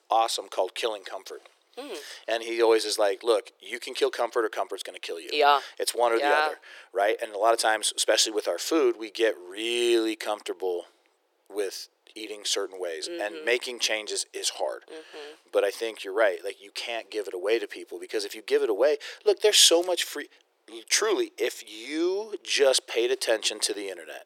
awesome called Killing Comfort. Hmm. and he always is like look you can kill comfort or comfort's going to kill you yeah it's one or yeah. the other right and a lot of times especially with our food we get really comfortable with eating certain ways mm-hmm. and making changes is hard mm-hmm. but i think you're right like you can't give it away to people because if you give it away look there's so much free truly if you just paid attention to the internet